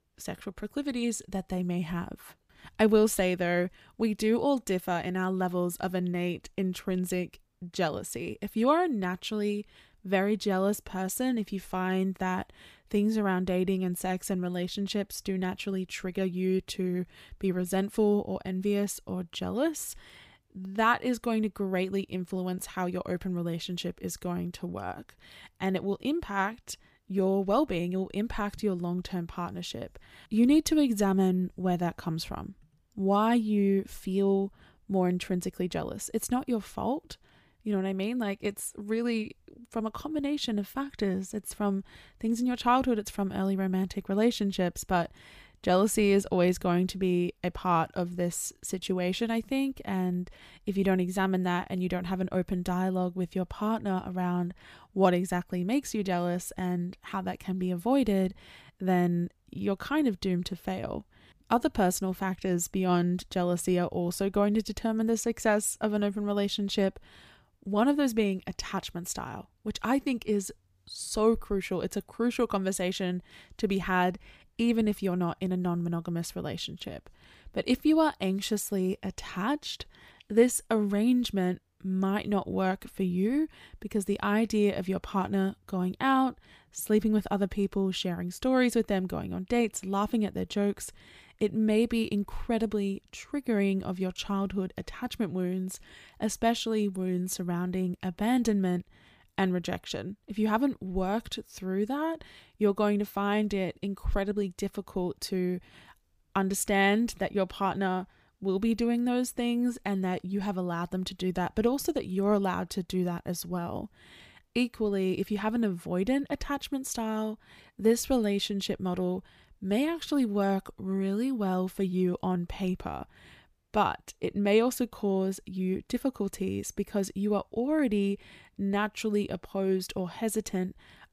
sexual proclivities that they may have. I will say though, we do all differ in our levels of innate intrinsic jealousy. If you are a naturally very jealous person, if you find that things around dating and sex and relationships do naturally trigger you to be resentful or envious or jealous, that is going to greatly influence how your open relationship is going to work. And it will impact. Your well being will impact your long term partnership. You need to examine where that comes from, why you feel more intrinsically jealous. It's not your fault, you know what I mean? Like, it's really from a combination of factors. It's from things in your childhood, it's from early romantic relationships, but. Jealousy is always going to be a part of this situation, I think. And if you don't examine that and you don't have an open dialogue with your partner around what exactly makes you jealous and how that can be avoided, then you're kind of doomed to fail. Other personal factors beyond jealousy are also going to determine the success of an open relationship. One of those being attachment style, which I think is so crucial. It's a crucial conversation to be had. Even if you're not in a non monogamous relationship. But if you are anxiously attached, this arrangement might not work for you because the idea of your partner going out, sleeping with other people, sharing stories with them, going on dates, laughing at their jokes, it may be incredibly triggering of your childhood attachment wounds, especially wounds surrounding abandonment. And rejection. If you haven't worked through that, you're going to find it incredibly difficult to understand that your partner will be doing those things and that you have allowed them to do that, but also that you're allowed to do that as well. Equally, if you have an avoidant attachment style, this relationship model may actually work really well for you on paper. But it may also cause you difficulties because you are already naturally opposed or hesitant